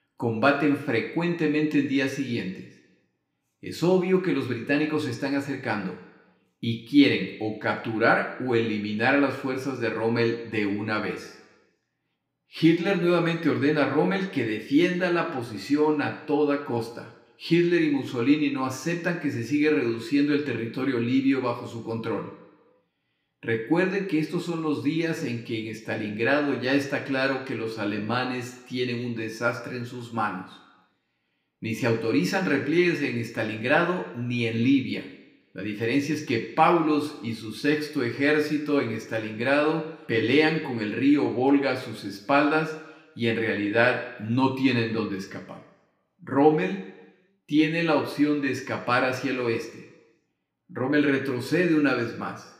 combaten frecuentemente en días siguientes. Es obvio que los británicos se están acercando, y quieren o capturar o eliminar a las fuerzas de Rommel de una vez. Hitler nuevamente ordena a Rommel que defienda la posición a toda costa. Hitler y Mussolini no aceptan que se siga reduciendo el territorio libio bajo su control. Recuerde que estos son los días en que en Stalingrado ya está claro que los alemanes tienen un desastre en sus manos. Ni se autorizan repliegues en Stalingrado ni en Libia. La diferencia es que Paulus y su sexto ejército en Stalingrado pelean con el río Volga a sus espaldas y en realidad no tienen dónde escapar. Rommel tiene la opción de escapar hacia el oeste. Rommel retrocede una vez más.